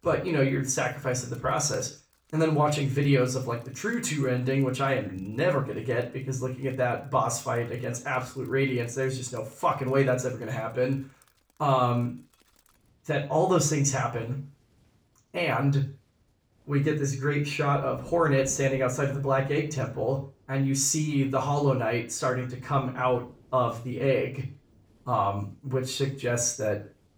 but you know you're sacrificing the process and then watching videos of like the true two ending, which I am never going to get because looking at that boss fight against Absolute Radiance, there's just no fucking way that's ever going to happen. Um, that all those things happen. And we get this great shot of Hornet standing outside of the Black Egg Temple. And you see the Hollow Knight starting to come out of the egg, um, which suggests that